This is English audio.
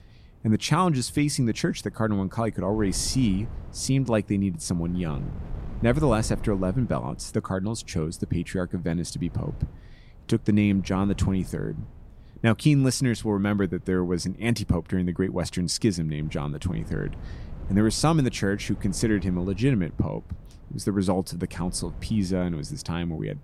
and the challenges facing the church that Cardinal Uncali could already see seemed like they needed someone young nevertheless after 11 ballots the cardinals chose the patriarch of venice to be pope he took the name john the 23rd now keen listeners will remember that there was an antipope during the great western schism named john the 23rd and there were some in the church who considered him a legitimate pope it was the result of the council of pisa and it was this time where we had